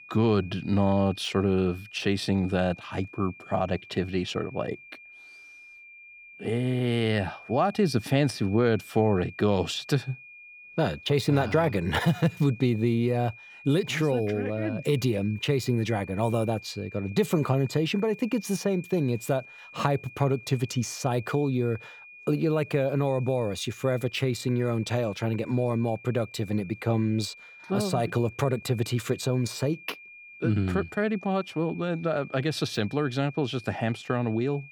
good not sort of chasing that hyper productivity, sort of like. Eh, what is a fancy word for a ghost? Uh, chasing that uh, dragon would be the uh literal uh, idiom chasing the dragon although that's uh, got a different connotation but i think it's the same thing it's that hyper productivity cycle you're you're like a, an ouroboros you're forever chasing your own tail trying to get more and more productive and it becomes oh. a cycle of productivity for its own sake uh, mm-hmm. pr- pretty much well and, uh, i guess a simpler example is just a hamster on a wheel